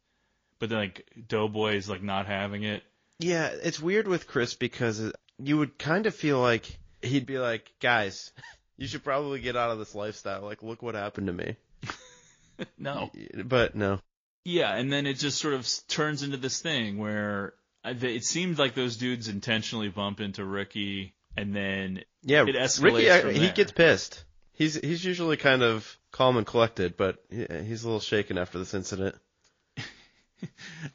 But then like Doughboy is like not having it. Yeah, it's weird with Chris because you would kind of feel like he'd be like, guys, you should probably get out of this lifestyle. Like, look what happened to me. No, but no. Yeah, and then it just sort of turns into this thing where it seems like those dudes intentionally bump into Ricky, and then yeah, it escalates. Ricky, from he there. gets pissed. He's he's usually kind of calm and collected, but he's a little shaken after this incident.